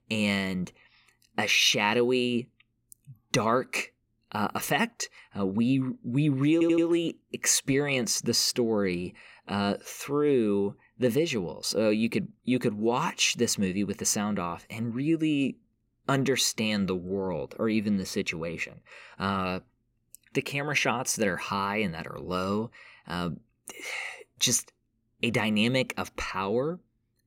and a shadowy, dark uh, effect. Uh, we we really experience the story uh, through. The visuals—you so could you could watch this movie with the sound off and really understand the world or even the situation. Uh, the camera shots that are high and that are low, uh, just a dynamic of power.